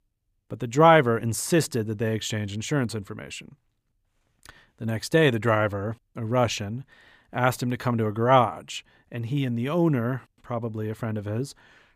but the driver insisted that they exchange insurance information. The next day, the driver, a Russian, asked him to come to a garage, and he and the owner, probably a friend of his,